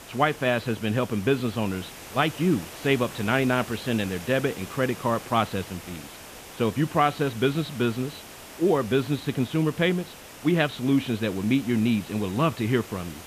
SwipeFast has been helping business owners like you save up to 99% in their debit and credit card processing fees. So if you process business to business or business to consumer payments, we have solutions that will meet your needs and would love to hear from you.